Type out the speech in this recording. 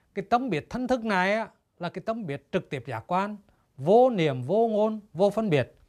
cái tâm biệt thân thức này là cái tấm biệt trực tiếp giả quan vô niềm vô ngôn vô phân biệt